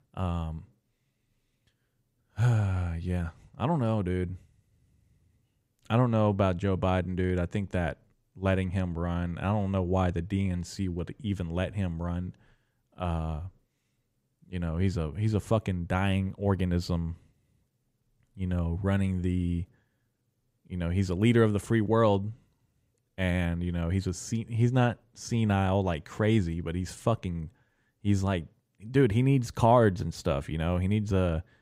um uh, yeah, I don't know, dude, I don't know about Joe Biden, dude, I think that letting him run, I don't know why the d n c would even let him run uh you know he's a he's a fucking dying organism you know running the you know he's a leader of the free world and you know he's a se- he's not senile like crazy but he's fucking he's like dude he needs cards and stuff you know he needs a